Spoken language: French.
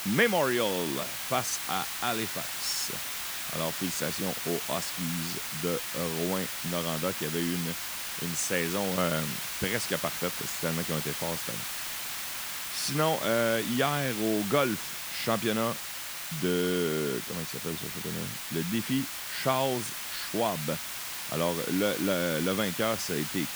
Memorial face à Halifax. Alors, félicitations aux Huskies de Rouyn-Noranda qui avaient eu une, une saison euh, presque parfaite. C'est tellement qu'ils ont été forts cette année. Sinon, euh, hier, au golf championnat, de. Comment il s'appelle ce championnat? Le défi Charles Schwab. Alors, le, le, le vainqueur, ça a été